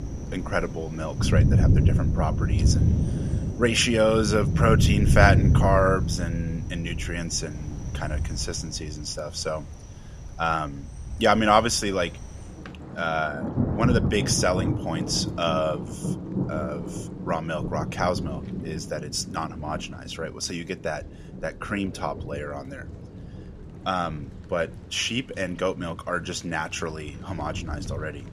incredible milks right that have their different properties and ratios of protein fat and carbs and and nutrients and kind of consistencies and stuff so um yeah I mean obviously like uh one of the big selling points of of raw milk, raw cow's milk, is that it's non-homogenized, right? So you get that that cream top layer on there. Um, but sheep and goat milk are just naturally homogenized already.